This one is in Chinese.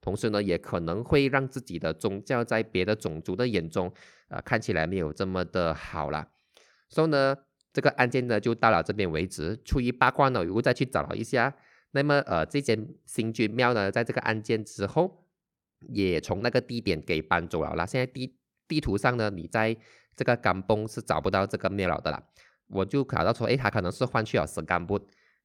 同时呢也可能会让自己的宗教在别的种族的眼中啊、呃、看起来没有这么的好了，所、so, 以呢。这个案件呢，就到了这边为止。出于八卦呢，如果再去找了一下，那么呃，这间新军庙呢，在这个案件之后，也从那个地点给搬走了那现在地地图上呢，你在这个甘崩是找不到这个庙了的啦。我就考到说，哎，他可能是换去了石干布